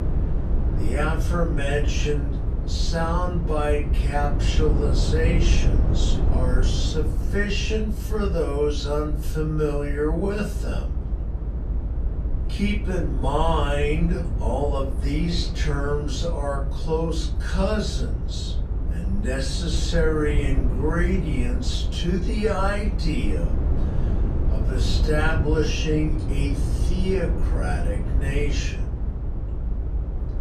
the aforementioned soundbite capsulizations are sufficient for those unfamiliar with them. Keep in mind, all of these terms are close cousins and necessary ingredients to the idea of establishing a theocratic nation.